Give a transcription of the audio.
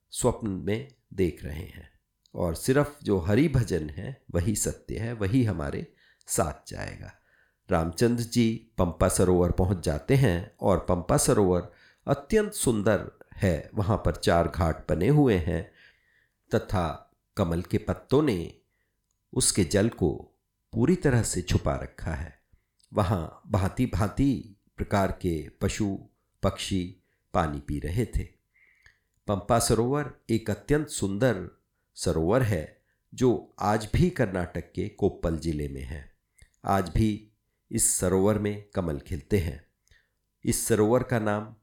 स्वप्न में देख रहे हैं और सिर्फ जो हरी भजन है वही सत्य है वही हमारे साथ जाएगा रामचंद्र जी पंपा सरोवर पहुंच जाते हैं और पंपा सरोवर अत्यंत सुंदर है वहाँ पर चार घाट बने हुए हैं तथा कमल के पत्तों ने उसके जल को पूरी तरह से छुपा रखा है वहाँ भांति भांति प्रकार के पशु पक्षी पानी पी रहे थे पंपा सरोवर एक अत्यंत सुंदर सरोवर है जो आज भी कर्नाटक के कोप्पल जिले में है आज भी इस सरोवर में कमल खिलते हैं इस सरोवर का नाम